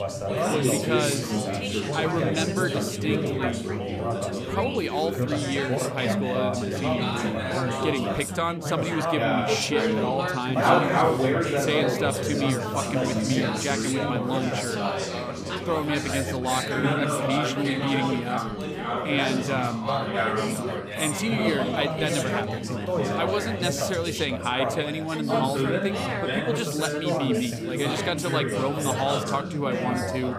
was because i remember distinctly probably all three years of high school other than my senior year getting picked on somebody was giving me shit at all times mm-hmm. somebody was saying stuff to me or fucking with me or jacking with my lunch or throwing me up against the locker occasionally beating me up and, um, and senior year I, that never happened i wasn't necessarily saying hi to anyone in the halls or anything but people just let me be me like i just got to like roam the halls talk to who i wanted to